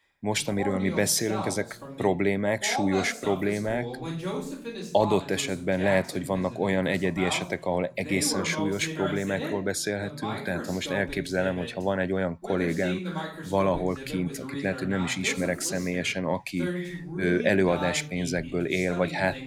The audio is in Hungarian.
most, amiről mi beszélünk, ezek problémák, súlyos problémák, adott esetben lehet, hogy vannak olyan egyedi esetek, ahol egészen súlyos problémákról beszélhetünk, tehát ha most elképzelem, hogyha van egy olyan kollégám valahol kint, akit lehet, hogy nem is ismerek személyesen, aki előadás pénzekből él, vagy